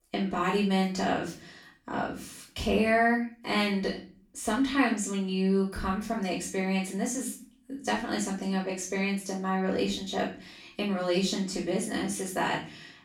embodiment of of care. And sometimes, when you come from the experience, and this is definitely something I've experienced in my relationship in relation to business, is that